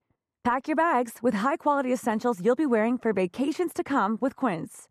Pack your bags with high-quality essentials you'll be wearing for vacations to come with Quince.